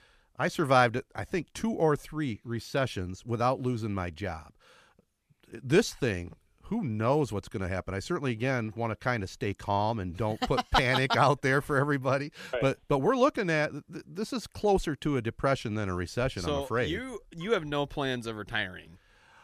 I survived. I think two or three recessions without losing my job. This thing, who knows what's going to happen? I certainly again want to kind of stay calm and don't put panic out there for everybody. Right. But but we're looking at this is closer to a depression than a recession. So I'm afraid. You you have no plans of retiring